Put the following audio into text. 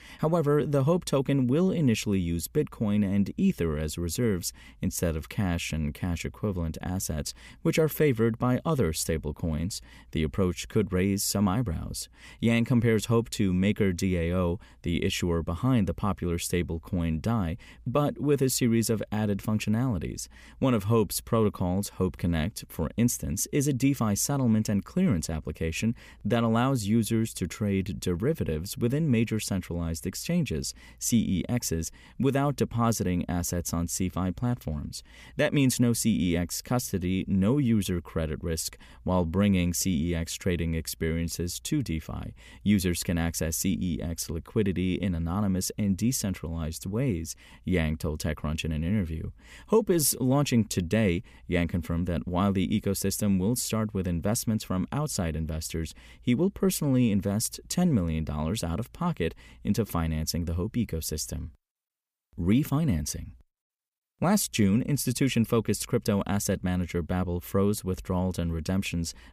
However, the Hope token will initially use Bitcoin and Ether as reserves instead of cash and cash equivalent assets, which are favored by other stable coins. The approach could raise some eyebrows. Yang compares Hope to MakerDAO, the issuer behind the popular stablecoin DAI, but with a series of added functionalities. One of Hope's protocols, Hope Connect, for instance, Instance, is a DeFi settlement and clearance application that allows users to trade derivatives within major centralized exchanges, CEXs, without depositing assets on CFI platforms. That means no CEX custody, no user credit risk while bringing CEX trading experiences to DeFi. Users can access CEX liquidity in anonymous and decentralized ways, Yang told TechCrunch in an interview. Hope is launching today, Yang confirmed that while the ecosystem System will start with investments from outside investors. He will personally invest $10 million out of pocket into financing the Hope ecosystem. Refinancing. Last June, institution focused crypto asset manager Babel froze withdrawals and redemptions